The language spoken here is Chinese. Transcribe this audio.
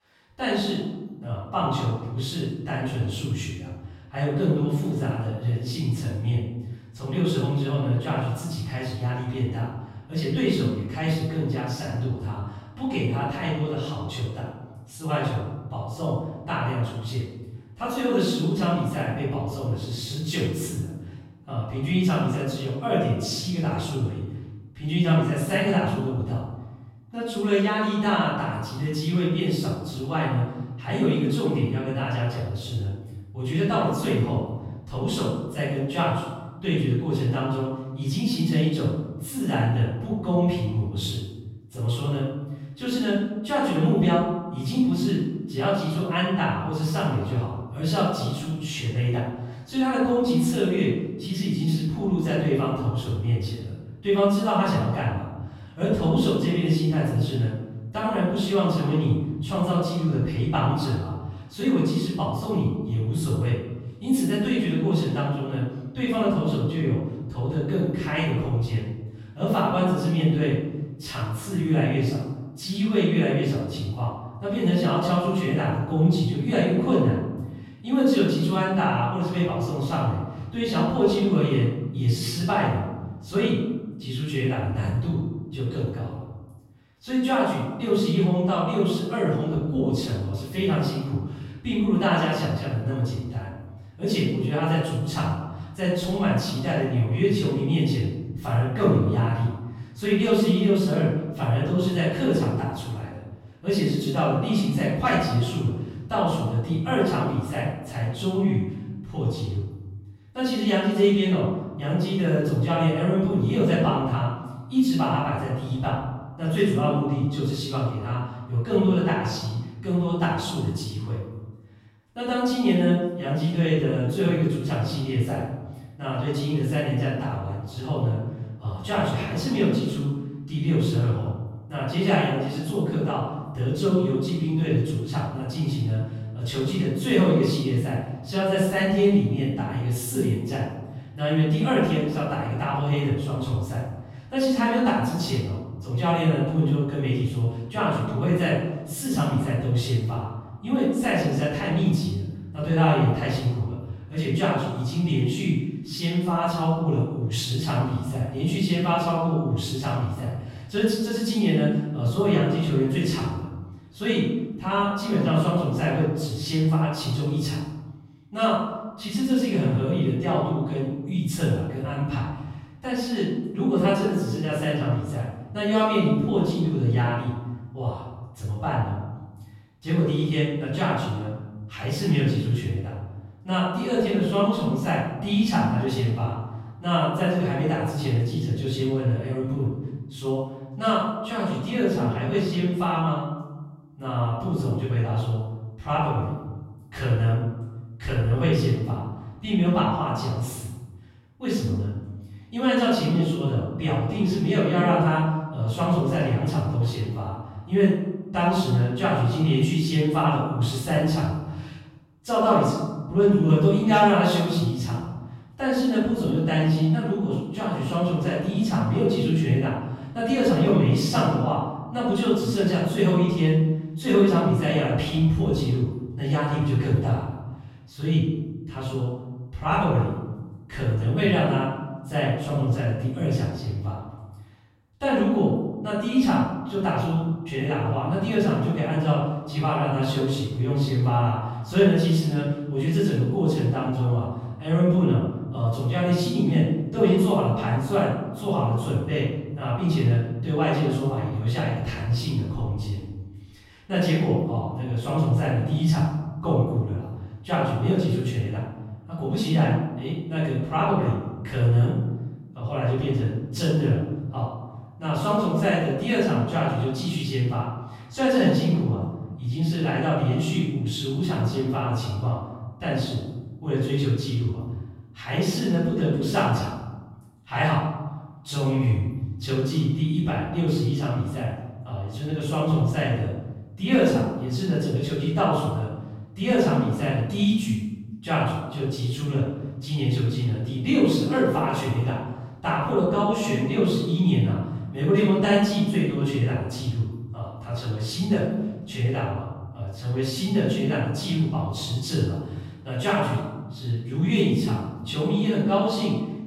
，但是啊、呃、棒球不是单纯的数学啊，还有更多复杂的人性层面。从六十轰之后呢，Judge 自己开始压力变大，而且对手也开始更加闪躲他，不给他太多的好球打，四坏球保送大量出现。他最后的十五场比赛被保送的是十九次啊，啊、呃，平均一场比赛只有二点七个打数而已，平均一场比赛三个打数都不到。那除了压力大、打击的机会变少之外呢，还有一个重点要跟大家讲的是呢，我觉得到了最后啊，投手在跟 Judge 对决的过程当中，已经形成一种自然的不公平模式。怎么说呢？就是呢，Judge 的目标已经不是只要击出安打或是上垒就好了，而是要击出全垒打。所以他的攻击策略其实已经是暴露在对方投手的面前了，对方知道他想要干嘛。而投手这边的心态则是呢，当然不希望成为你创造纪录的陪绑者啊，所以我即使保送你也无所谓。因此在对决的过程当中呢，对方的投手就有投得更开的空间，而法官则是面对场次越来越少、机会越来越少的情况，那变成想要敲出全垒打的攻击就越来越困难，因为只有急出安打或者是被保送上垒，对于想要破纪录而言也是失败的，所以急出全垒打的难度。就更高了，所以 Judge 六十一轰到六十二轰的过程哦是非常辛苦，并不如大家想象的那么简单。而且我觉得他在主场啊，在充满期待的纽约球迷面前，反而更有压力。所以六十一、六十二反而都是在客场打出来的，而且是直到了例行赛快结束了，倒数的第二场比赛才终于破纪录。那其实杨基这一边哦，杨基的总教练 Aaron Boone 也有在帮他。一直把它摆在第一棒，那最主要的目的就是希望给他有更多的打席、更多打数的机会。那当今年呢，洋基队的最后一个主场系列赛，那对精英的三连战打完之后呢，啊 j u g 还是没有击出第六十二轰。那接下来，洋基是做客到德州游击兵队的主场，那进行呢，呃，球季的最后一个系列赛是要在三天里面打一个四连战。那因为第二天是要打一个 Double 黑的双重赛。那其实还没有打之前哦，总教练呢部分就跟媒体说 ，Judge 不会在四场比赛都先发，因为赛程实在太密集了，那对他而言太辛苦了。而且 Judge 已经连续先发超过了五十场比赛，连续先发超过五十场比赛，这这是今年呢呃所有洋基球员最长的，所以他基本上双重赛会只先发其中一场。那其实这是一个很合理的调度跟预测啦，跟安排。但是如果他真的只剩下三场比赛，那又要面临破纪录的压力，哇，怎么办呢？结果第一天，那 Judge 呢还是没有击出全垒打。那第二天的双重赛，第一场他就先发。那在这个还没打之前的记者就先问了 Aaron Boone 说：“那 Judge 第二场还会先发吗？”那布总就回答说：“Probably，可能可能会先发，并没有把话讲死。为什么呢？”因为按照前面说的，表定是没有要让他呃双重赛两场都先发，因为当时呢 j u g e 已经连续先发了五十三场了，照道理是不论如何都应该要让他休息一场了。但是呢，部总又担心，那如果 Judge 双重赛第一场没有挤出全力打，那第二场又没上的话，那不就只剩下最后一天最后一场比赛要来拼破纪录，那压力不就更大了？所以他说，probably 可能会让他。在双重赛的第二场先发，但如果那第一场就打出全垒打的话，那第二场就可以按照计划让他休息，不用先发啦。所以呢，其实呢，我觉得这整个过程当中啊，Aaron Boone 啊呃，总教练心里面都已经做好了盘算，做好了准备啊，并且呢，对外界的说法也留下一个弹性的空间。那结果哦，那个双重赛呢，第一场共估了啦 j u g e 没有击出全垒打啊，果不其然，哎，那个 probably。可能，呃，后来就变成真的了。好、哦，那双重赛的第二场 Judge 就继续先发，虽然是很辛苦啊，已经是来到连续五十五场先发的情况，但是为了追求纪录啊，还是呢不得不上场。还好，终于球季第一百六十一场比赛啊、哦，也就是那个双重赛的第二场，也是呢整个球季倒数的第二场比赛的第一局。Judge 就击出了今年球季呢第六十二发全垒打，打破了高悬六十一年呐、啊，美国联盟单季最多全垒打的纪录啊！他成为新的全垒打王啊，成为新的全垒打的纪录保持者啊！那 Judge 是如愿以偿，球迷也很高兴